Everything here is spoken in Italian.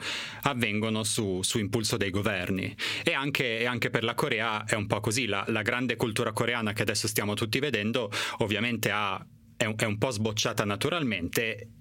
avvengono su, su impulso dei governi. E anche, e anche per la Corea è un po' così, la, la grande cultura coreana che adesso stiamo tutti vedendo ovviamente ha, è, un, è un po' sbocciata naturalmente